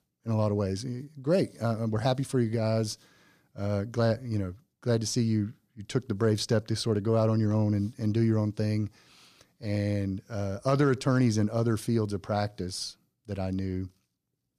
in a lot of ways. Great, uh, we're happy for you guys. Uh, glad you know. Glad to see you. You took the brave step to sort of go out on your own and, and do your own thing. And uh, other attorneys in other fields of practice that I knew